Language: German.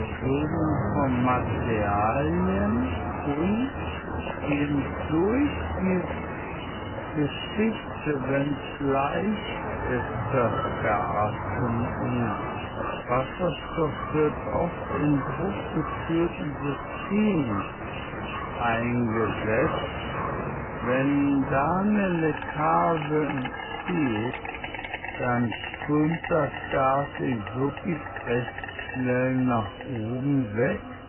von Materialien. Und eben durch diese Geschichte, wenn es leicht ist, das Gas und, und Wasserstoff wird oft in druckgeführten Systemen eingesetzt. Wenn da eine Leckage entsteht, dann strömt das Gas eben wirklich recht schnell nach oben weg